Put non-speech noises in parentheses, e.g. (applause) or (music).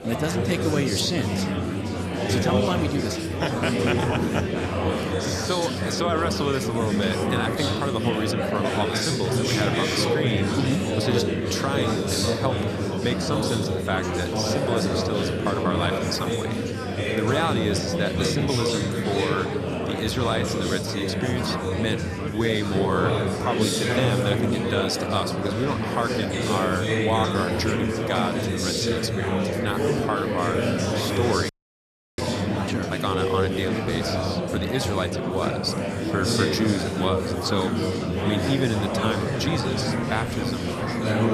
and it doesn't take away your sins so tell me why we do this again (laughs) (laughs) so so I wrestle with this a little bit and I think part of the whole reason for all the symbols that we had up on the screen mm-hmm. was to just try and, and help make some sense of the fact that symbolism still is a part of our life in some way and the reality is, is that the symbolism for the israelites and the red sea experience meant way more probably to them than i think it does to us because we don't hearken our walk or our journey with god to the red sea experience. it's not a part of our story sure. like on a, on a daily basis for the israelites it was for, for jews it was and so i mean even in the time of jesus baptism was